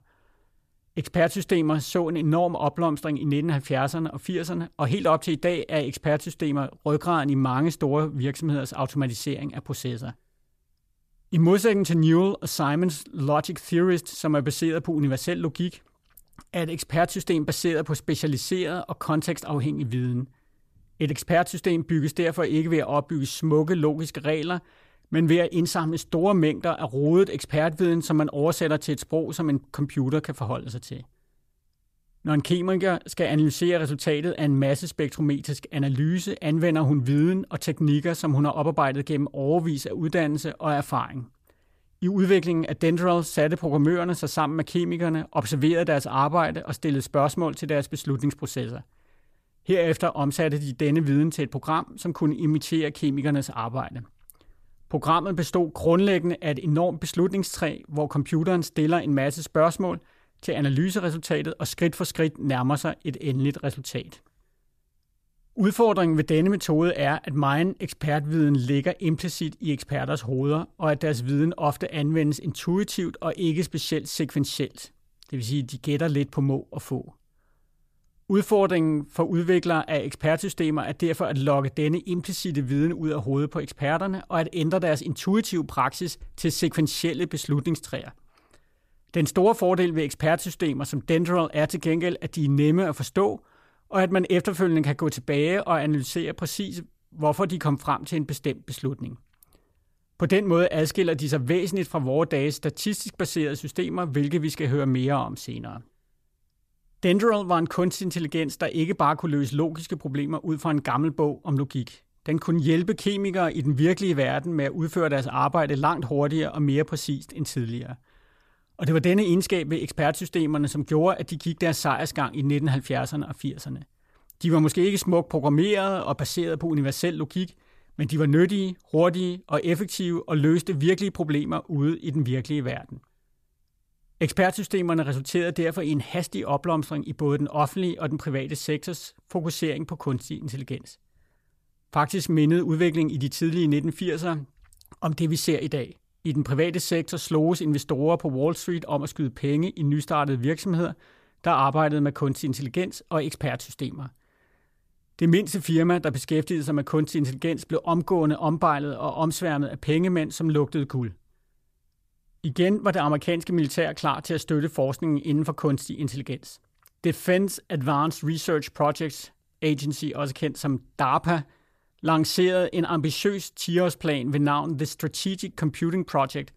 Ekspertsystemer så en enorm oplomstring i 1970'erne og 80'erne, og helt op til i dag er ekspertsystemer ryggraden i mange store virksomheders automatisering af processer. I modsætning til Newell og Simons Logic Theorist, som er baseret på universel logik, er et ekspertsystem baseret på specialiseret og kontekstafhængig viden. Et ekspertsystem bygges derfor ikke ved at opbygge smukke logiske regler, men ved at indsamle store mængder af rodet ekspertviden, som man oversætter til et sprog, som en computer kan forholde sig til. Når en kemiker skal analysere resultatet af en masse analyse, anvender hun viden og teknikker, som hun har oparbejdet gennem overvis af uddannelse og erfaring. I udviklingen af Dendral satte programmørerne sig sammen med kemikerne, observerede deres arbejde og stillede spørgsmål til deres beslutningsprocesser. Herefter omsatte de denne viden til et program, som kunne imitere kemikernes arbejde. Programmet bestod grundlæggende af et enormt beslutningstræ, hvor computeren stiller en masse spørgsmål, til analyseresultatet og skridt for skridt nærmer sig et endeligt resultat. Udfordringen ved denne metode er, at meget ekspertviden ligger implicit i eksperters hoveder, og at deres viden ofte anvendes intuitivt og ikke specielt sekventielt. Det vil sige, at de gætter lidt på må og få. Udfordringen for udviklere af ekspertsystemer er derfor at lokke denne implicite viden ud af hovedet på eksperterne, og at ændre deres intuitive praksis til sekventielle beslutningstræer. Den store fordel ved ekspertsystemer som Dendral er til gengæld, at de er nemme at forstå, og at man efterfølgende kan gå tilbage og analysere præcis, hvorfor de kom frem til en bestemt beslutning. På den måde adskiller de sig væsentligt fra vores dage statistisk baserede systemer, hvilket vi skal høre mere om senere. Dendral var en kunstig intelligens, der ikke bare kunne løse logiske problemer ud fra en gammel bog om logik. Den kunne hjælpe kemikere i den virkelige verden med at udføre deres arbejde langt hurtigere og mere præcist end tidligere. Og det var denne egenskab ved ekspertsystemerne, som gjorde, at de gik deres sejrsgang i 1970'erne og 80'erne. De var måske ikke smukt programmeret og baseret på universel logik, men de var nyttige, hurtige og effektive og løste virkelige problemer ude i den virkelige verden. Ekspertsystemerne resulterede derfor i en hastig oplomstring i både den offentlige og den private sektors fokusering på kunstig intelligens. Faktisk mindede udviklingen i de tidlige 1980'er om det, vi ser i dag – i den private sektor sloges investorer på Wall Street om at skyde penge i nystartede virksomheder, der arbejdede med kunstig intelligens og ekspertsystemer. Det mindste firma, der beskæftigede sig med kunstig intelligens, blev omgående ombejlet og omsværmet af pengemænd, som lugtede guld. Igen var det amerikanske militær klar til at støtte forskningen inden for kunstig intelligens. Defense Advanced Research Projects Agency, også kendt som DARPA, lancerede en ambitiøs 10 ved navn The Strategic Computing Project,